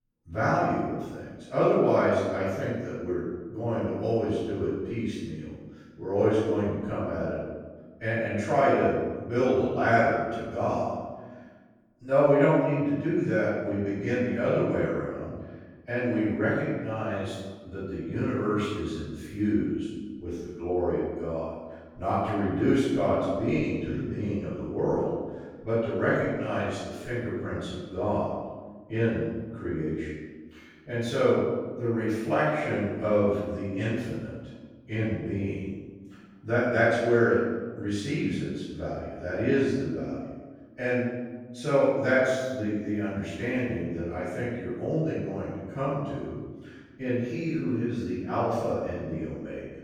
value of things. Otherwise, I think that we're going to always do it piecemeal, we're always going to come at it and try to build a ladder to god no we don't need to do that we begin the other way around and we recognize that the universe is infused with the glory of god not to reduce god's being to mm-hmm. the being of the world but to recognize the fingerprints of god in creation and so the reflection of the infinite in being that that's where it receives its value that is the value and so that's the the understanding that i think you're only going to come to in he who is the alpha and the omega